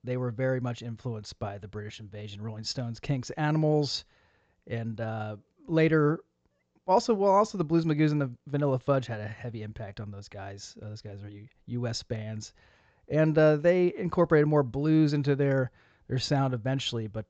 they were very much influenced by the British invasion, Rolling Stones, Kinks, Animals. And uh, later, also, well, also the Blues Magoos and the Vanilla Fudge had a heavy impact on those guys. Uh, those guys are U- U.S. bands. And uh, they incorporated more blues into their their sound eventually. But